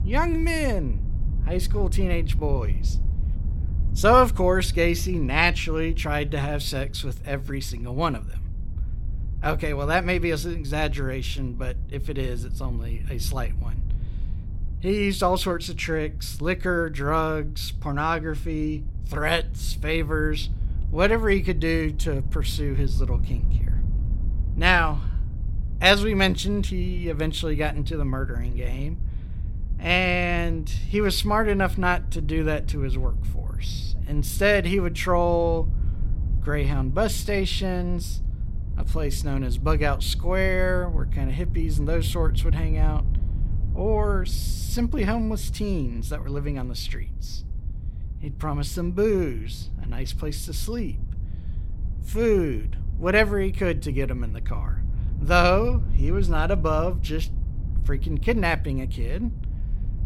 Young men, high school teenage boys. So, of course, Gacy naturally tried to have sex with every single one of them. Okay, well, that may be an exaggeration, but if it is, it's only a slight one. He used all sorts of tricks liquor, drugs, pornography, threats, favors, whatever he could do to pursue his little kink here. Now, as we mentioned, he eventually got into the murdering game, and he was smart enough not to do that to his workforce. Instead, he would troll Greyhound bus stations, a place known as Bugout Square, where kind of hippies and those sorts would hang out, or simply homeless teens that were living on the streets. He'd promise them booze, a nice place to sleep, food, whatever he could to get them in the car. Though he was not above just freaking kidnapping a kid,